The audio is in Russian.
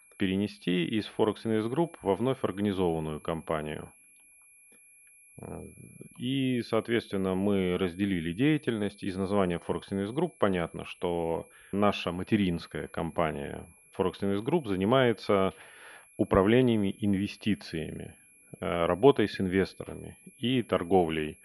перенести из Forex Invest Group во вновь организованную компанию, и, соответственно, мы разделили деятельность. Из названия Forex Invest Group понятно, что наша материнская компания Forex Invest Group занимается управлением инвестициями, работой с инвесторами и торговлей